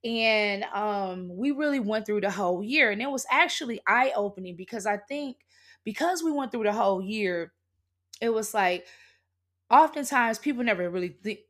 And, um, we really went through the whole year and it was actually eye opening because I think because we went through the whole year, it was like, oftentimes people never really th-